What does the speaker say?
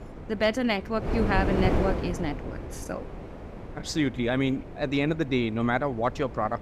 the better network you have, and network is net So absolutely. I mean, at the end of the day, no matter what your